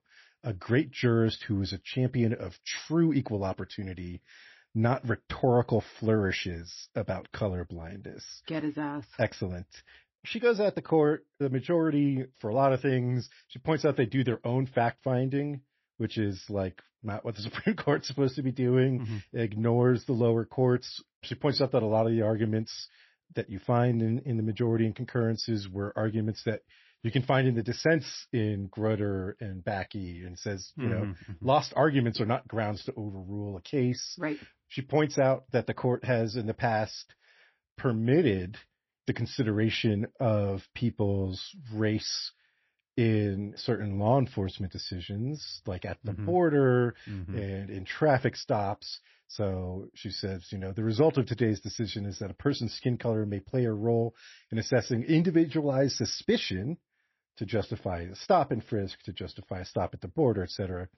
a great jurist who is a champion of true equal opportunity, not rhetorical flourishes about colorblindness. Get his ass. Excellent. She goes at the court, the majority, for a lot of things. She points out they do their own fact finding which is like not what the supreme court's supposed to be doing mm-hmm. ignores the lower courts she points out that a lot of the arguments that you find in, in the majority and concurrences were arguments that you can find in the dissents in grutter and Backey and says mm-hmm. you know mm-hmm. lost arguments are not grounds to overrule a case right she points out that the court has in the past permitted the consideration of people's race in certain law enforcement decisions, like at the mm-hmm. border mm-hmm. and in traffic stops. So she says, you know, the result of today's decision is that a person's skin color may play a role in assessing individualized suspicion to justify a stop and frisk, to justify a stop at the border, et cetera.